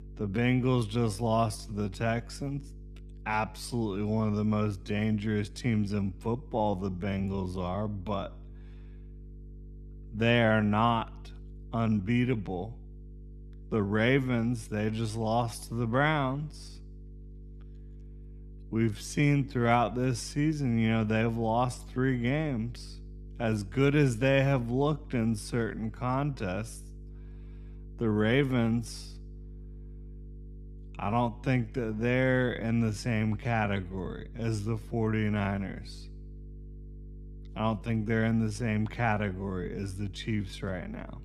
The Bengals just lost to the Texans. Absolutely one of the most dangerous teams in football the Bengals are, but they are not unbeatable. The Ravens, they just lost to the Browns. We've seen throughout this season, you know, they've lost three games. As good as they have looked in certain contests, the Ravens, I don't think that they're in the same category as the 49ers. I don't think they're in the same category as the Chiefs right now.